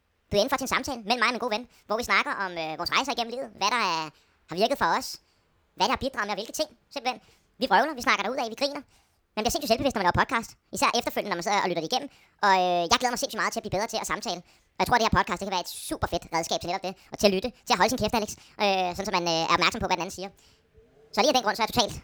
byde ind for til en samtale mellem mig og min gode ven, hvor vi snakker om uh, vores rejser igennem livet, hvad der er, har virket for os, hvad det har bidraget med, og hvilke ting simpelthen. Vi vrøvler, vi snakker af, vi griner. Man bliver sindssygt selvbevidst, når man laver podcast. Især efterfølgende, når man sidder og lytter det igennem. Og øh, jeg glæder mig sindssygt meget til at blive bedre til at samtale. Og jeg tror, at det her podcast det kan være et super fedt redskab til netop det. Og til at lytte, til at holde sin kæft, Alex. Øh, sådan, så man øh, er opmærksom på, hvad den anden siger. Så lige af den grund, så er jeg totalt